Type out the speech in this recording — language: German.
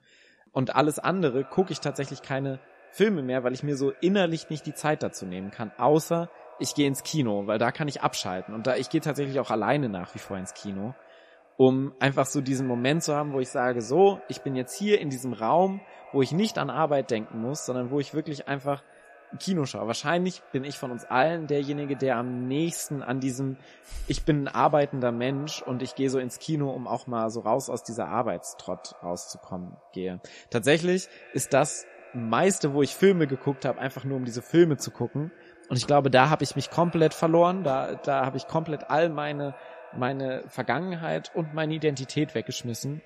Und alles andere gucke ich tatsächlich keine Filme mehr, weil ich mir so innerlich nicht die Zeit dazu nehmen kann. Außer ich gehe ins Kino, weil da kann ich abschalten. Und da ich gehe tatsächlich auch alleine nach wie vor ins Kino, um einfach so diesen Moment zu haben, wo ich sage: So, ich bin jetzt hier in diesem Raum, wo ich nicht an Arbeit denken muss, sondern wo ich wirklich einfach. Kino Wahrscheinlich bin ich von uns allen derjenige, der am nächsten an diesem. Ich bin ein arbeitender Mensch und ich gehe so ins Kino, um auch mal so raus aus dieser Arbeitstrott rauszukommen. Gehe. Tatsächlich ist das meiste, wo ich Filme geguckt habe, einfach nur, um diese Filme zu gucken. Und ich glaube, da habe ich mich komplett verloren. Da, da habe ich komplett all meine meine Vergangenheit und meine Identität weggeschmissen.